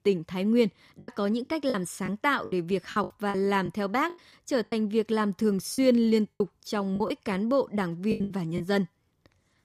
tỉnh Thái Nguyên đã có những cách làm sáng tạo để việc học và làm theo Bác trở thành việc làm thường xuyên liên tục trong mỗi cán bộ đảng viên và nhân dân.